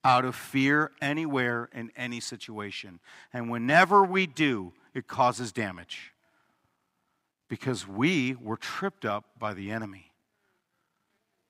out of fear anywhere in any situation. And whenever we do, it causes damage because we were tripped up by the enemy.